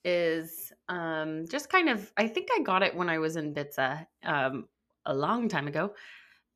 is um just kind of I think I got it when I was in BITSA um a long time ago